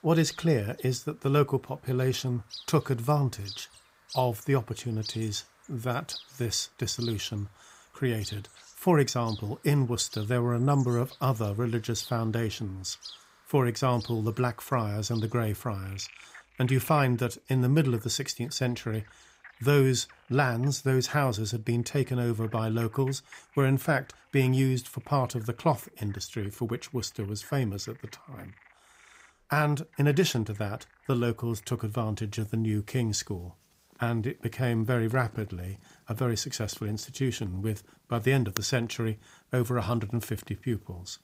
what is clear is that the local population took advantage of the opportunities that this dissolution created. for example, in worcester there were a number of other religious foundations. For example, the Black Friars and the Grey Friars. And you find that in the middle of the 16th century, those lands, those houses, had been taken over by locals, were in fact being used for part of the cloth industry for which Worcester was famous at the time. And in addition to that, the locals took advantage of the New King School. And it became very rapidly a very successful institution with, by the end of the century, over 150 pupils.